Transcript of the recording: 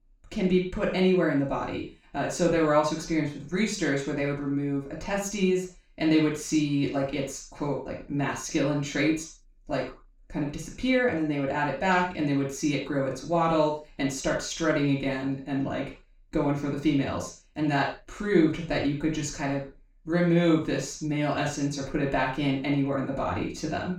can be put anywhere in the body. Uh, so they were also experienced with roosters, where they would remove a testes and they would see like its quote like masculine traits like kind of disappear, and then they would add it back and they would see it grow its waddle and start strutting again and like going for the females. And that proved that you could just kind of remove this male essence or put it back in anywhere in the body to them.